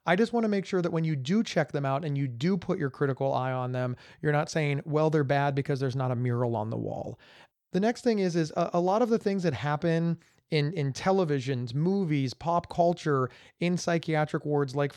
I just want to make sure that when you do check them out and you do put your critical eye on them, you're not saying, "Well, they're bad because there's not a mural on the wall." The next thing is is a lot of the things that happen in, in televisions, movies, pop culture, in psychiatric wards like